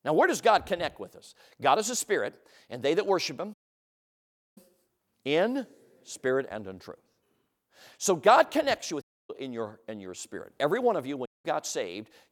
Now where does God connect with us? God is a spirit and they that worship him In spirit and in truth, so God connects you with in your in your spirit. Every one of you, when got saved,